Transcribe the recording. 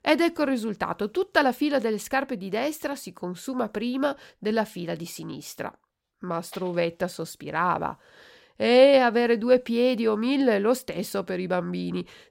Ed ecco il risultato: tutta la fila delle scarpe di destra si consuma prima della fila di sinistra. Mastro Uvetta sospirava. E avere due piedi o mille è lo stesso per i bambini: